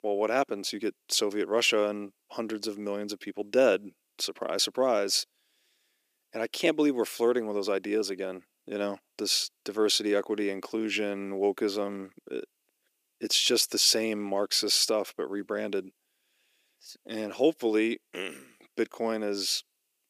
well, what happens? You get Soviet Russia and hundreds of millions of people dead. Surprise, surprise. And I can't believe we're flirting with those ideas again. You know, this diversity, equity, inclusion, wokeism, it, it's just the same Marxist stuff, but rebranded. And hopefully, Bitcoin is,